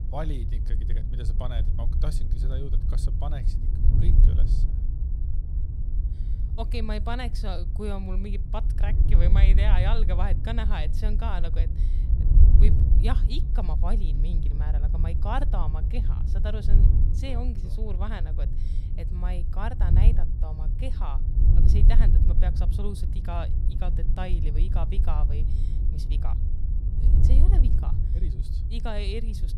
valid ikkagi tegelikult , mida sa paned , et ma tahtsingi seda jõuda , et kas sa paneksid ikkagi kõike ülesse ? okei okay, , ma ei paneks , kui on mul mingi butt cracki või ma ei tea , jalgevahet ka näha , et see on ka nagu , et , et võib , jah , ikka ma valin mingil määral , aga ma ei karda oma keha , saad aru , see on , see no, ongi tula. see suur vahe nagu , et , et ma ei karda näidata oma keha , aga see ei tähenda , et ma peaks absoluutselt iga , iga detaili või iga viga või mis viga  et see ei ole viga . iga erisust